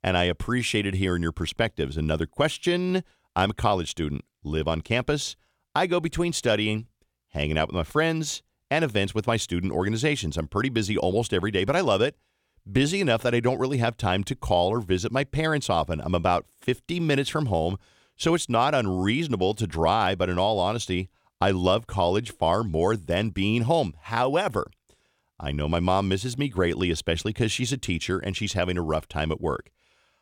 and I appreciated hearing your perspectives. Another question, I'm a college student, live on campus. I go between studying, hanging out with my friends, and events with my student organizations. I'm pretty busy almost every day, but I love it. Busy enough that I don't really have time to call or visit my parents often. I'm about 50 minutes from home, so it's not unreasonable to drive, but in all honesty, I love college far more than being home. However, I know my mom misses me greatly, especially because she's a teacher and she's having a rough time at work.